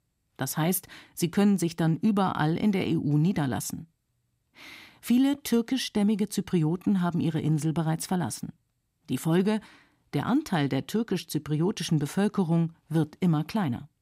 Das heißt, sie können sich dann überall in der EU niederlassen. Viele türkischstämmige Zyprioten haben ihre Insel bereits verlassen. Die Folge der Anteil der türkisch-zypriotischen Bevölkerung wird immer kleiner.